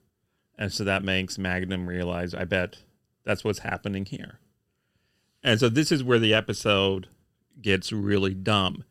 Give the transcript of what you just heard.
and so that makes Magnum realize. I bet that's what's happening here, and so this is where the episode. Gets really dumb.